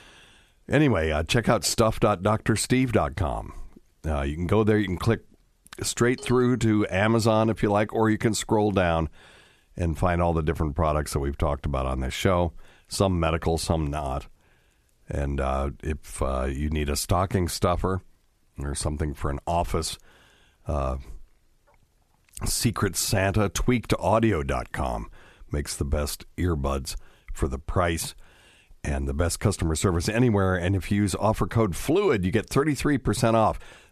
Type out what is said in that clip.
Anyway, uh, check out stuff.drsteve.com. Uh, you can go there. You can click straight through to Amazon if you like, or you can scroll down and find all the different products that we've talked about on this show. Some medical, some not. And uh, if uh, you need a stocking stuffer or something for an office, uh, Secret Santa, makes the best earbuds for the price. And the best customer service anywhere. And if you use offer code FLUID, you get 33% off.